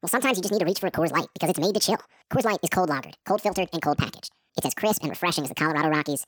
Well, sometimes you just need to reach for a Coors Light because it's made to chill. Coors Light is cold lagered, cold filtered, and cold packaged. It's as crisp and refreshing as the Colorado Rockies.